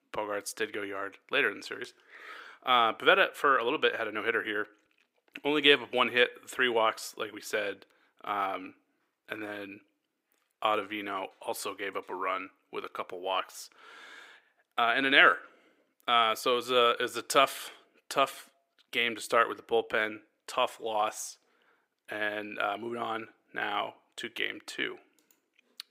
Bogarts did go yard later in the series. Uh, Pavetta, for a little bit, had a no hitter here. Only gave up one hit, three walks, like we said. Um, and then Ottavino also gave up a run with a couple walks, uh, and an error. Uh, so it was, a, it was a tough, tough game to start with the bullpen. Tough loss, and uh, moving on now to game two.